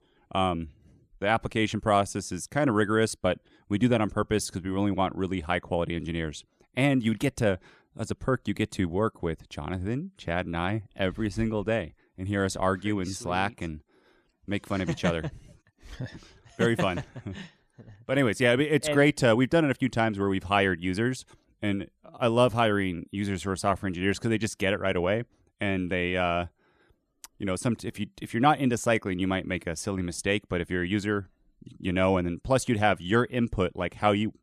um, the application process is kind of rigorous but we do that on purpose cuz we really want really high quality engineers and you'd get to as a perk you get to work with Jonathan, Chad and I every single day and hear us argue and Slack and make fun of each other very fun but anyways yeah it's great uh, we've done it a few times where we've hired users and i love hiring users who are software engineers because they just get it right away and they uh, you know some t- if, you, if you're if you not into cycling you might make a silly mistake but if you're a user you know and then plus you'd have your input like how you